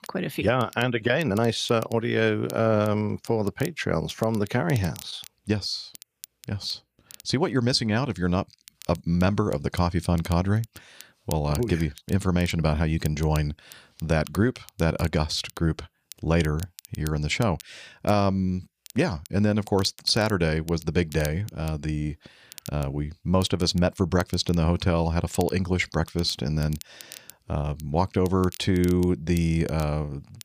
quite a few. Yeah. And again, the nice uh, audio um, for the Patreons from the Curry House. Yes. Yes. See what you're missing out if you're not a member of the coffee fund cadre. We'll uh, give you information about how you can join that group, that August group later here in the show. Um, yeah, and then of course Saturday was the big day. Uh, the uh, we most of us met for breakfast in the hotel, had a full English breakfast, and then uh, walked over to the uh,